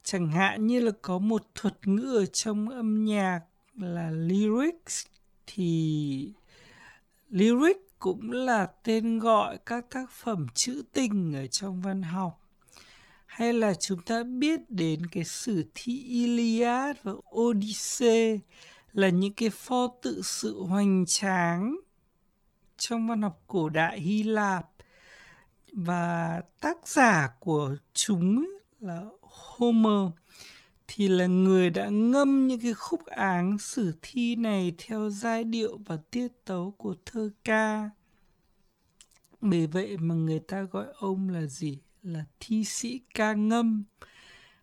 Chẳng hạn như là có một thuật ngữ ở trong âm nhạc là lyrics thì lyric cũng là tên gọi các tác phẩm trữ tình ở trong văn học. Hay là chúng ta biết đến cái sử thi Iliad và Odyssey là những cái pho tự sự hoành tráng trong văn học cổ đại Hy Lạp và tác giả của chúng là Homer thì là người đã ngâm những cái khúc áng sử thi này theo giai điệu và tiết tấu của thơ ca. Bởi vậy mà người ta gọi ông là gì? Là thi sĩ ca ngâm.